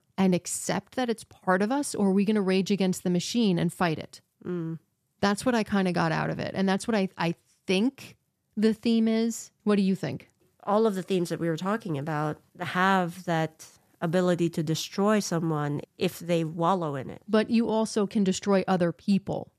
and accept that it's part of us or are we going to rage against the machine and fight it? Mm. That's what I kind of got out of it. And that's what I, I think the theme is. What do you think? All of the themes that we were talking about have that ability to destroy someone if they wallow in it. But you also can destroy other people.